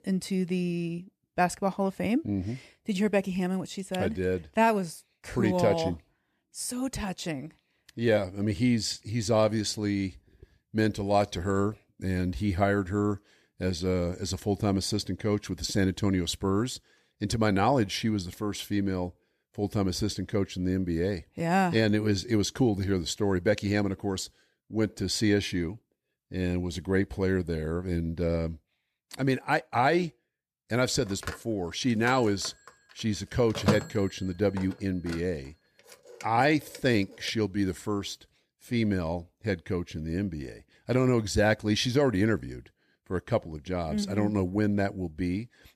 into the basketball hall of fame. Mm-hmm. Did you hear Becky Hammond? what she said? I did. That was cool. pretty touching. So touching. Yeah, I mean, he's he's obviously meant a lot to her, and he hired her as a as a full time assistant coach with the San Antonio Spurs. And to my knowledge, she was the first female full time assistant coach in the NBA. Yeah. And it was it was cool to hear the story. Becky Hammond, of course, went to CSU and was a great player there. And uh, I mean I I and I've said this before, she now is she's a coach, a head coach in the WNBA. I think she'll be the first female head coach in the NBA. I don't know exactly. She's already interviewed for a couple of jobs. Mm-hmm. I don't know when that will be.